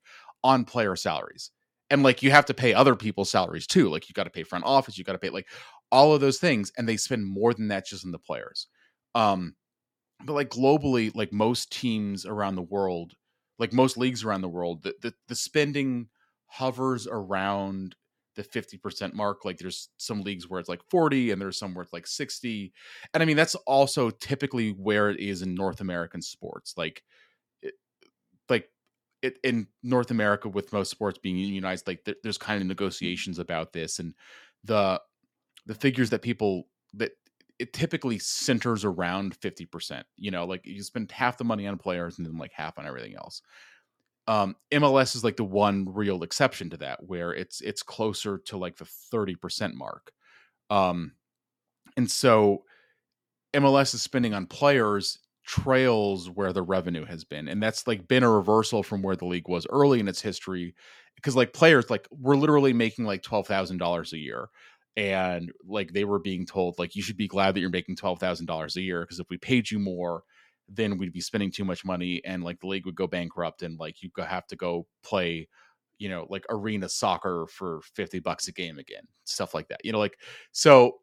on player salaries. And like you have to pay other people's salaries too. Like you got to pay front office, you gotta pay like all of those things. And they spend more than that just on the players. Um but like globally like most teams around the world like most leagues around the world the, the, the spending hovers around the fifty percent mark like there's some leagues where it's like forty and there's some where it's like sixty and I mean that's also typically where it is in North American sports like it, like it in North America with most sports being unionized like th- there's kind of negotiations about this and the the figures that people that it typically centers around fifty percent. You know, like you spend half the money on players and then like half on everything else. Um, MLS is like the one real exception to that, where it's it's closer to like the thirty percent mark. Um And so, MLS is spending on players trails where the revenue has been, and that's like been a reversal from where the league was early in its history, because like players like we're literally making like twelve thousand dollars a year. And like they were being told, like you should be glad that you're making twelve thousand dollars a year because if we paid you more, then we'd be spending too much money, and like the league would go bankrupt, and like you'd have to go play, you know, like arena soccer for fifty bucks a game again, stuff like that. You know, like so